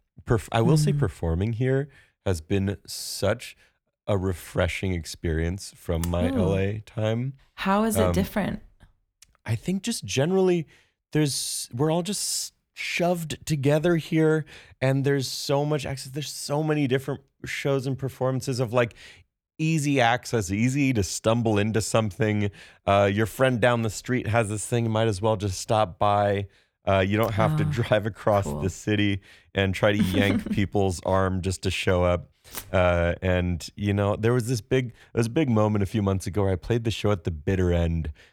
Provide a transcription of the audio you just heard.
Perf- I will mm. say performing here. Has been such a refreshing experience from my LA time. How is it Um, different? I think just generally there's we're all just shoved together here and there's so much access, there's so many different shows and performances of like easy access, easy to stumble into something. Uh your friend down the street has this thing, might as well just stop by. Uh, you don't have oh, to drive across cool. the city and try to yank people's arm just to show up. Uh, and, you know, there was this big it was a big moment a few months ago where I played the show at the Bitter End,